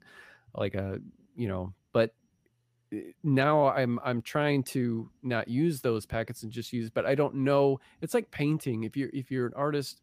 like a you know, but now i'm i'm trying to not use those packets and just use but i don't know it's like painting if you if you're an artist